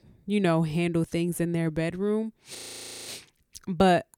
you know, handle things in their bedroom. But